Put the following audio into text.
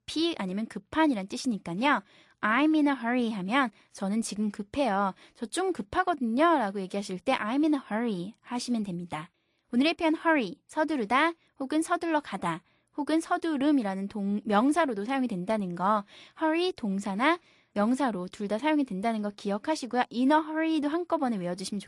아니면 급한 이런 뜻이니까요. I'm in a hurry 하면 저는 지금 급해요. 저좀 급하거든요라고 얘기하실 때 I'm in a hurry 하시면 됩니다. 오늘의 표현 hurry 서두르다 혹은 서둘러 가다 혹은 서두름이라는 동, 명사로도 사용이 된다는 거. hurry 동사나 명사로 둘다 사용이 된다는 거 기억하시고요. in a hurry도 한꺼번에 외워